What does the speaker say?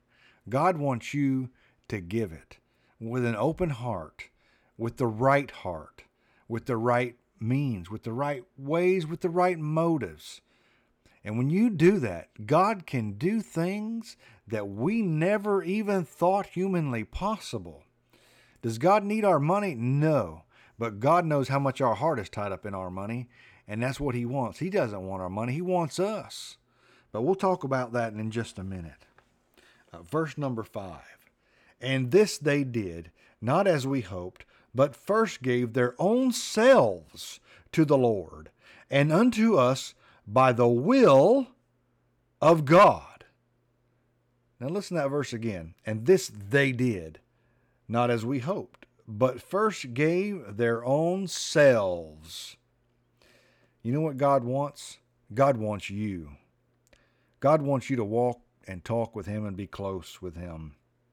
god wants you to give it with an open heart with the right heart, with the right means, with the right ways, with the right motives. And when you do that, God can do things that we never even thought humanly possible. Does God need our money? No. But God knows how much our heart is tied up in our money, and that's what He wants. He doesn't want our money, He wants us. But we'll talk about that in just a minute. Uh, verse number five And this they did, not as we hoped, but first gave their own selves to the Lord and unto us by the will of God. Now listen to that verse again. And this they did, not as we hoped, but first gave their own selves. You know what God wants? God wants you. God wants you to walk and talk with Him and be close with Him.